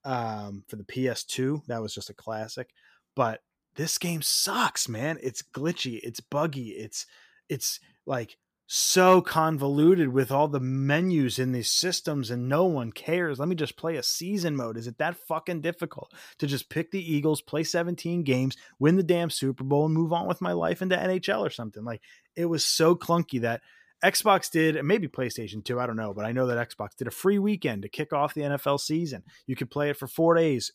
um, for the ps2 that was just a classic but this game sucks man it's glitchy it's buggy it's it's like so convoluted with all the menus in these systems, and no one cares. Let me just play a season mode. Is it that fucking difficult to just pick the Eagles, play 17 games, win the damn Super Bowl, and move on with my life into NHL or something? Like it was so clunky that Xbox did, and maybe PlayStation two. I don't know, but I know that Xbox did a free weekend to kick off the NFL season. You could play it for four days